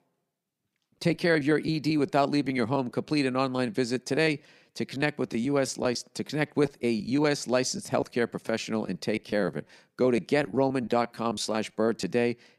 take care of your ed without leaving your home complete an online visit today to connect with, the US lic- to connect with a u.s licensed healthcare professional and take care of it go to getroman.com slash bird today